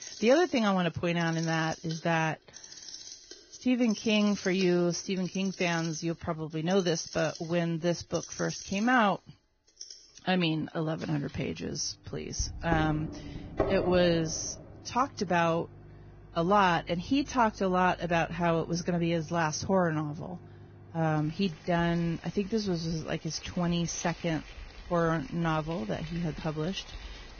the other thing I want to point out in that is that Stephen King, for you Stephen King fans, you'll probably know this, but when this book first came out, I mean, 1100 pages, please, um, it was talked about a lot, and he talked a lot about how it was going to be his last horror novel. Um, he'd done i think this was, was like his 22nd horror novel that he had published